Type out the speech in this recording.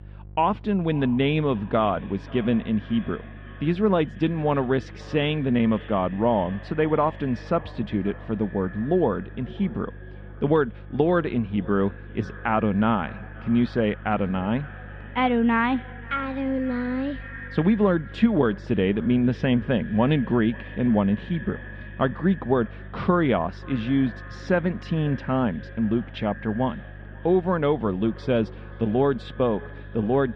Often, when the name of God was given in Hebrew, the Israelites didn't want to risk saying the name of God wrong, so they would often substitute it for the word Lord in Hebrew. The word Lord in Hebrew is Adonai. Can you say Adonai? Adonai. Adonai. So, we've learned two words today that mean the same thing, one in Greek and one in Hebrew. Our Greek word kurios is used 17 times in Luke chapter 1. Over and over, Luke says, The Lord spoke, the Lord